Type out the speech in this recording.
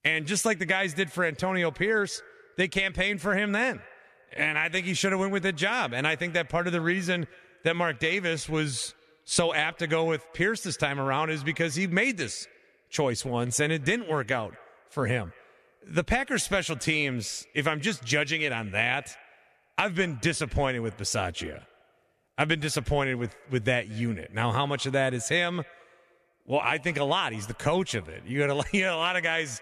And just like the guys did for Antonio Pierce, they campaigned for him then. And I think he should have went with the job. And I think that part of the reason... That Mark Davis was so apt to go with Pierce this time around is because he made this choice once and it didn't work out for him. The Packers special teams, if I'm just judging it on that, I've been disappointed with Bisaccia. I've been disappointed with with that unit. Now, how much of that is him? Well, I think a lot. He's the coach of it. You got a, a lot of guys